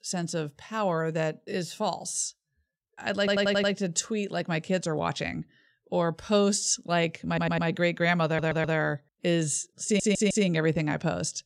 sense of power that is false. I'd like to tweet like my kids are watching or post like my great grandmother is seeing everything I post,